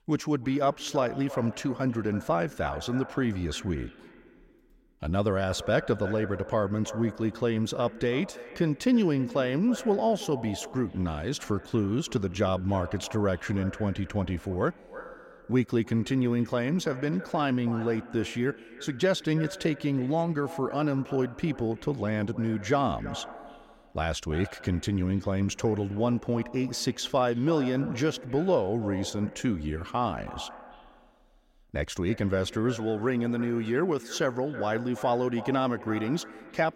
which would be up slightly from 205,000 the previous week. Another aspect of the Labor Department's weekly claims update, continuing claims, will also be scrutinized for clues to the job market's direction in 2024. Weekly continuing claims have been climbing late this year, suggesting it's taking longer for unemployed people to land new jobs. Last week, continuing claims totaled 1.865 million, just below recent two-year highs. Next week investors will ring in the new year with several widely followed economic readings